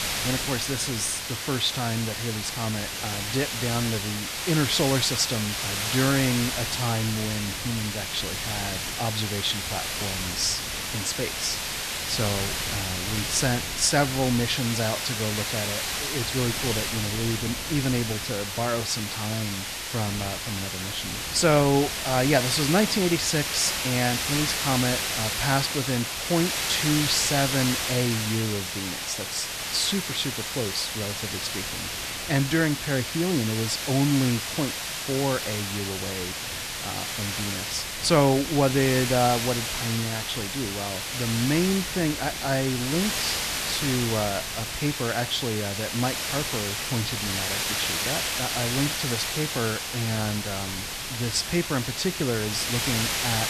And of course, this is the first time that Halley's Comet uh, dipped down to the inner solar system uh, during a time when humans actually had observation platforms in space. So uh, we sent several missions out to go look at it. It's really cool that you know we are even even able to borrow some time from uh, from another mission. So uh, yeah, this was 1986, and Halley's Comet uh, passed within 0.27 AU of Venus. That's super super close relatively speaking and during perihelion it was only 0. 0.4 au away uh, from venus so what did uh, what did pioneer actually do well the main thing i, I linked to uh, a paper actually uh, that mike carper pointed me at i appreciate that i, I linked to this paper and um, this paper in particular is looking at